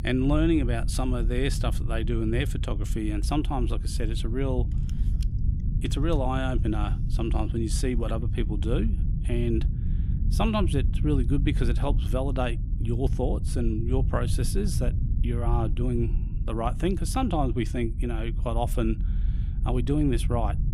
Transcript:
and learning about some of their stuff that they do in their photography and sometimes like i said it's a real it's a real eye opener sometimes when you see what other people do and sometimes it's really good because it helps validate your thoughts and your processes that you are doing the right thing because sometimes we think you know quite often are we doing this right